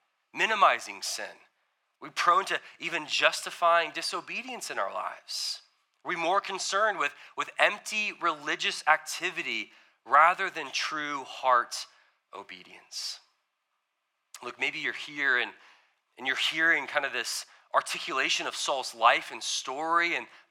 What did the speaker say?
minimizing sin? Are we prone to even justifying disobedience in our lives. Are we more concerned with, with empty religious activity rather than true heart obedience? Look, maybe you're here and, and you're hearing kind of this articulation of Saul's life and story and